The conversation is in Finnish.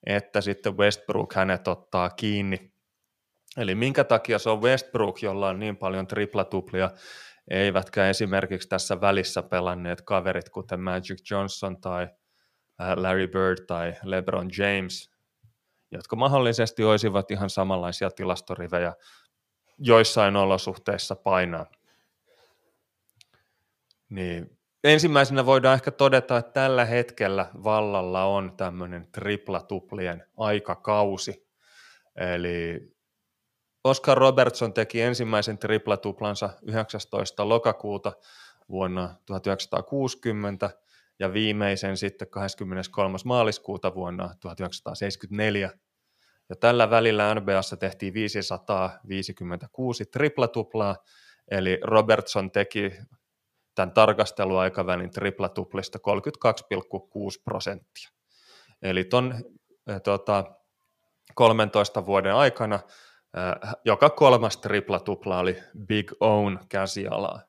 että sitten Westbrook hänet ottaa kiinni. Eli minkä takia se on Westbrook, jolla on niin paljon tripla eivätkä esimerkiksi tässä välissä pelanneet kaverit, kuten Magic Johnson tai Larry Bird tai LeBron James, jotka mahdollisesti olisivat ihan samanlaisia tilastorivejä, joissain olosuhteissa painaa. Niin ensimmäisenä voidaan ehkä todeta, että tällä hetkellä vallalla on tämmöinen triplatuplien aikakausi. Eli Oscar Robertson teki ensimmäisen triplatuplansa 19. lokakuuta vuonna 1960 ja viimeisen sitten 23. maaliskuuta vuonna 1974. Ja tällä välillä NBAssa tehtiin 556 triplatuplaa, eli Robertson teki Tämän tarkasteluaikavälin triplatuplista 32,6 prosenttia. Eli tuon 13 vuoden aikana joka kolmas triplatupla oli Big Own-käsialaa.